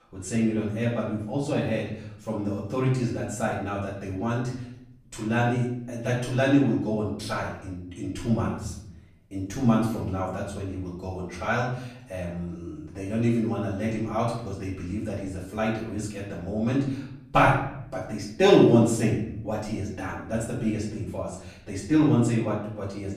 With saying it on air But we've also heard From the authorities that side Now that they want Tulani uh, That Tulani will go on trial in, in two months in two months from now, that's when he will go on trial. Um, they don't even want to let him out because they believe that he's a flight risk at the moment. But, but they still won't say. What he has done—that's the biggest thing for us. They still won't say what what he has